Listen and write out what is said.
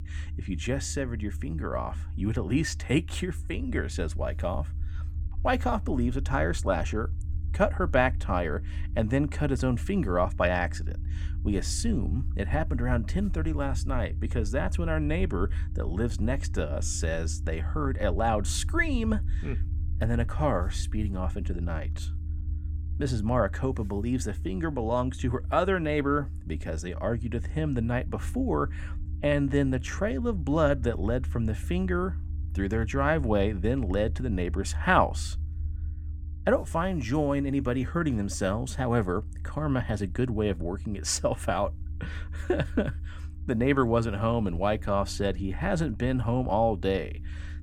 if you just severed your finger off, you would at least take your finger. Says Wykoff. Wykoff believes a tire slasher cut her back tire and then cut his own finger off by accident. We assume it happened around 10:30 last night because that's when our neighbor that lives next to us says they heard a loud scream. Mm. And then a car speeding off into the night. Mrs. Maricopa believes the finger belongs to her other neighbor because they argued with him the night before, and then the trail of blood that led from the finger through their driveway then led to the neighbor's house. I don't find Joyn anybody hurting themselves, however, karma has a good way of working itself out. the neighbor wasn't home, and Wyckoff said he hasn't been home all day